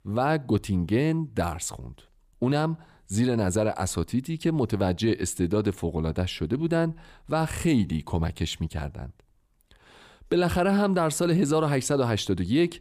و گوتینگن درس خوند اونم زیر نظر اساتیدی که متوجه استعداد فوقلادش شده بودند و خیلی کمکش می کردن. بالاخره هم در سال